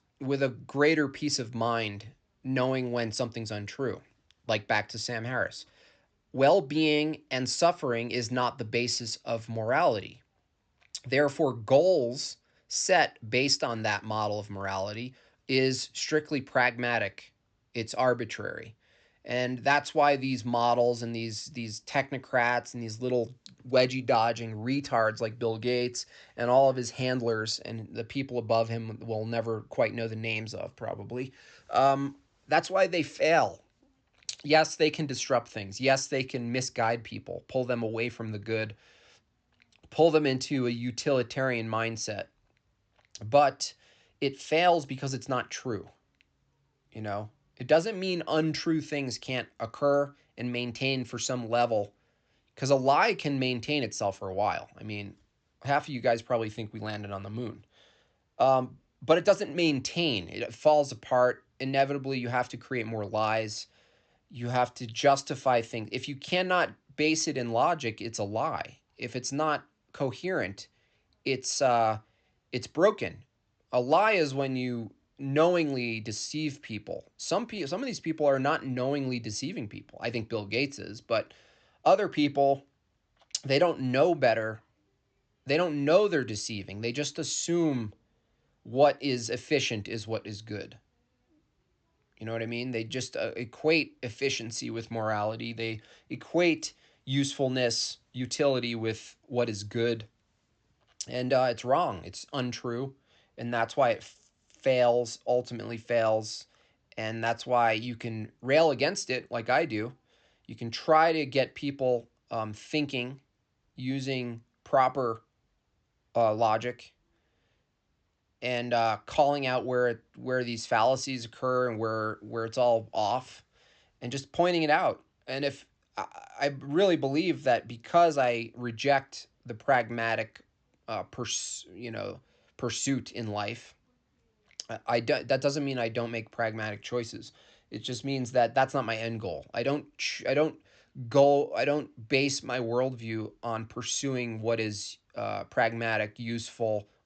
with a greater peace of mind, knowing when something's untrue. Like back to Sam Harris, well-being and suffering is not the basis of morality therefore goals set based on that model of morality is strictly pragmatic it's arbitrary and that's why these models and these these technocrats and these little wedgie dodging retards like bill gates and all of his handlers and the people above him will never quite know the names of probably um, that's why they fail yes they can disrupt things yes they can misguide people pull them away from the good Pull them into a utilitarian mindset, but it fails because it's not true. You know, it doesn't mean untrue things can't occur and maintain for some level because a lie can maintain itself for a while. I mean, half of you guys probably think we landed on the moon, um, but it doesn't maintain, it falls apart. Inevitably, you have to create more lies, you have to justify things. If you cannot base it in logic, it's a lie. If it's not, coherent it's uh it's broken a lie is when you knowingly deceive people some pe- some of these people are not knowingly deceiving people i think bill gates is but other people they don't know better they don't know they're deceiving they just assume what is efficient is what is good you know what i mean they just uh, equate efficiency with morality they equate usefulness Utility with what is good, and uh, it's wrong. It's untrue, and that's why it f- fails. Ultimately fails, and that's why you can rail against it, like I do. You can try to get people um, thinking using proper uh, logic and uh, calling out where it, where these fallacies occur and where where it's all off, and just pointing it out. And if I really believe that because I reject the pragmatic uh, pers- you know pursuit in life, I do- that doesn't mean I don't make pragmatic choices. It just means that that's not my end goal. I don't tr- I don't go I don't base my worldview on pursuing what is uh, pragmatic, useful